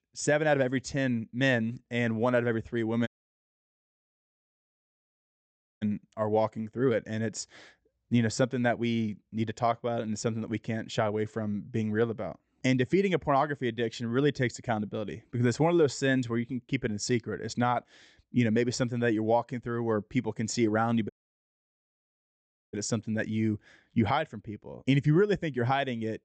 seven out of every ten men and one out of every three women are walking through it and it's you know something that we need to talk about and it's something that we can't shy away from being real about and defeating a pornography addiction really takes accountability because it's one of those sins where you can keep it in secret it's not you know maybe something that you're walking through where people can see around you but it's something that you you hide from people and if you really think you're hiding it